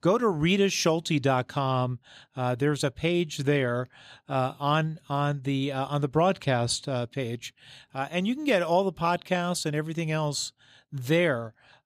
go to RitaSchulte.com. Uh there's a page there uh, on, on, the, uh, on the broadcast uh, page uh, and you can get all the podcasts and everything else there